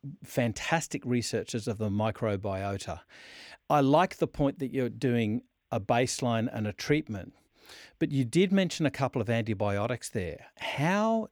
fantastic researchers of the microbiota. I like the point that you're doing a baseline and a treatment. But you did mention a couple of antibiotics there. How